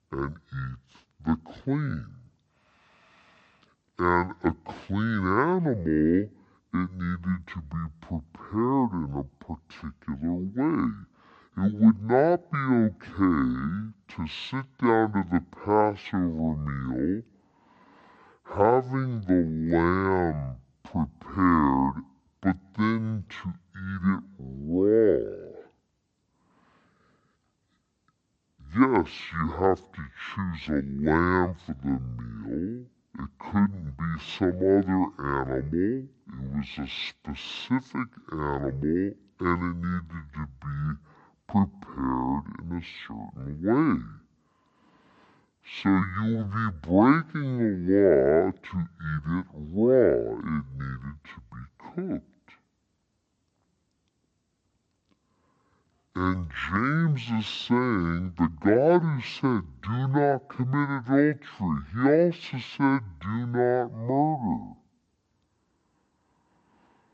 and eat the clean and a clean animal, it needed to be prepared in a particular way. It would not be okay to sit down to the Passover meal having the lamb prepared, but then to eat it raw. Yes, you have to choose a lamb for the meal. It couldn't be some other animal, it was a specific animal, and it needed to be prepared in a certain way. So you would be breaking the law to eat it raw, it needed to be cooked. And James is saying the God who said do not commit adultery he also said do not murder.